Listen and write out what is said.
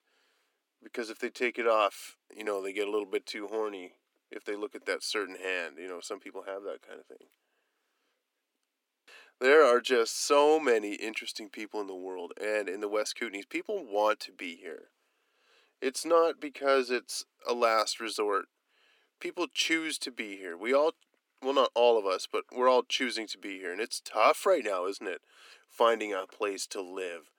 because if they take it off, you know they get a little bit too horny if they look at that certain hand, you know, some people have that kind of thing. There are just so many interesting people in the world and in the West Coonies people want to be here. It's not because it's a last resort. People choose to be here. We all well not all of us, but we're all choosing to be here and it's tough right now, isn't it? Finding a place to live,